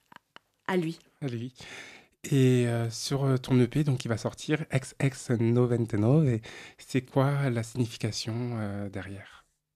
à lui Allez, et sur ton EP donc il va sortir XX99 et c'est quoi la signification derrière